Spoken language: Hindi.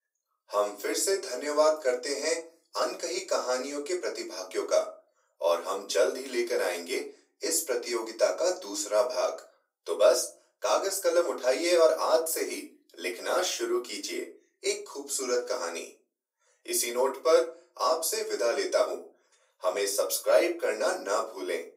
हम फिर से धन्यवाद करते हैं अनकही कहानियों के प्रतिभागियों का और हम जल्द ही लेकर आएंगे इस प्रतियोगिता का दूसरा भाग तो बस कागज कलम उठाइए और आज से ही लिखना शुरू कीजिए एक खूबसूरत कहानी इसी नोट पर आपसे विदा लेता हूं हमें सब्सक्राइब करना ना भूलें